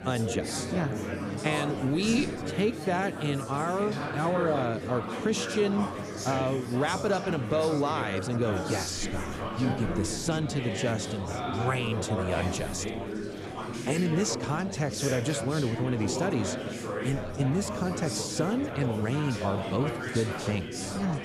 unjust. Yeah, and we take that in our our uh, our Christian uh, wrap it up in a bow, lives and go. Yes, God, you give the sun to the just and the rain to the unjust. And in this context, what I've just learned with one of these studies, in in this context, sun and rain are both good things. Yeah.